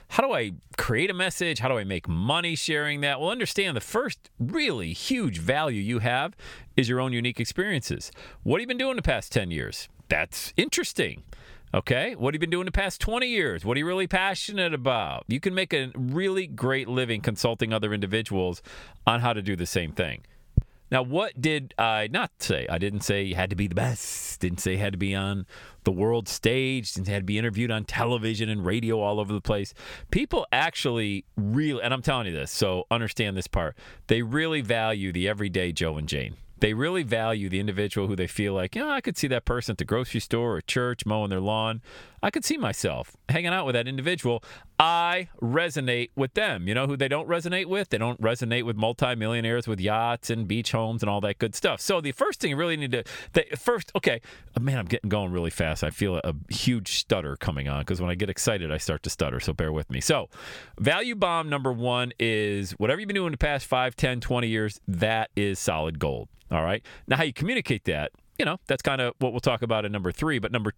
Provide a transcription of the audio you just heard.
how do I create a message how do I make money sharing that? well understand the first really huge value you have is your own unique experiences. what have you been doing the past 10 years? That's interesting. Okay, what have you been doing the past 20 years? What are you really passionate about? You can make a really great living consulting other individuals on how to do the same thing. Now, what did I not say? I didn't say you had to be the best, didn't say you had to be on the world stage, didn't say you had to be interviewed on television and radio all over the place. People actually really and I'm telling you this, so understand this part. They really value the everyday Joe and Jane. They really value the individual who they feel like, you know, I could see that person at the grocery store or a church mowing their lawn. I could see myself hanging out with that individual. I resonate with them. You know who they don't resonate with? They don't resonate with multimillionaires with yachts and beach homes and all that good stuff. So the first thing you really need to, the first, okay, man, I'm getting going really fast. I feel a, a huge stutter coming on because when I get excited, I start to stutter. So bear with me. So value bomb number one is whatever you've been doing in the past 5, 10, 20 years, that is solid gold. All right. Now, how you communicate that, you know, that's kind of what we'll talk about in number three. But number